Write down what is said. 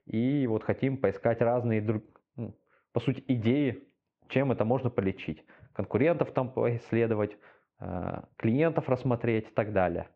и вот хотим поискать разные, по сути, идеи, чем это можно полечить. Конкурентов там исследовать, клиентов рассмотреть и так далее.